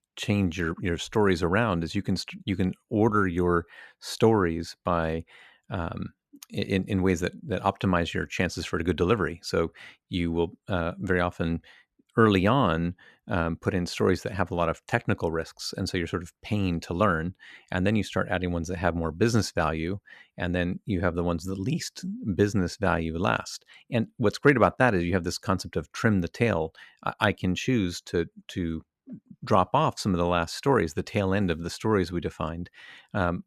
change your, your stories around is you can you can order your stories by um, in, in ways that, that optimize your chances for a good delivery so you will uh, very often Early on, um, put in stories that have a lot of technical risks, and so you're sort of paying to learn. And then you start adding ones that have more business value, and then you have the ones the least business value last. And what's great about that is you have this concept of trim the tail. I, I can choose to to drop off some of the last stories, the tail end of the stories we defined, um,